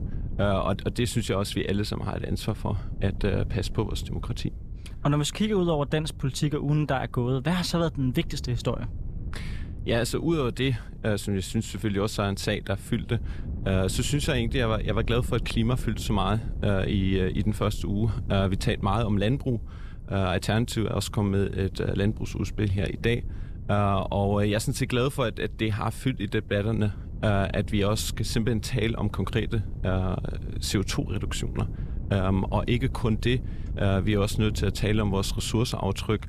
uh, og, og det synes jeg også, at vi alle sammen har et ansvar for, at uh, passe på vores demokrati. Og når vi kigger ud over dansk politik og uden der er gået, hvad har så været den vigtigste historie? Ja, altså udover det, uh, som jeg synes selvfølgelig også er en sag, der fyldte, uh, så synes jeg egentlig, at jeg var, jeg var glad for, at klima fyldte så meget uh, i uh, i den første uge. Uh, vi talte meget om landbrug, uh, Alternative er også kommet med et uh, landbrugsudspil her i dag. Uh, og jeg er sådan set glad for, at, at det har fyldt i debatterne, uh, at vi også skal simpelthen tale om konkrete uh, CO2-reduktioner. Um, og ikke kun det, uh, vi er også nødt til at tale om vores ressourceaftryk uh,